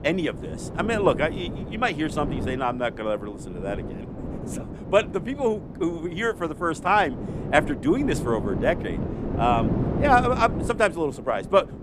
Any of this, I mean, look, I, you, you might hear something. You say, "No, I'm not going to ever listen to that again." So, but the people who, who hear it for the first time after doing this for over a decade, um, yeah, I, I'm sometimes a little surprised. But